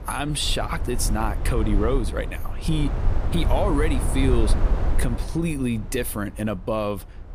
I'm shocked it's not Cody Rose right now. He he already feels completely different and above